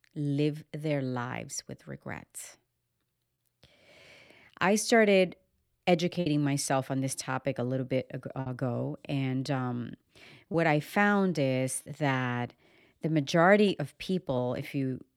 live their lives with regret. I started educating myself on this topic a little bit ago. And um, what I found is that the majority of people, if you